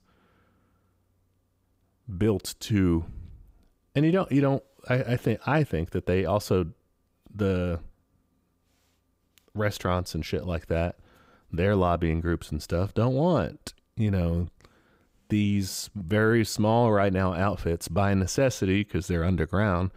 built to and you don't, you don't. I, I think, I think that they also, the restaurants and shit like that, their lobbying groups and stuff don't want you know these very small right now outfits by necessity because they're underground.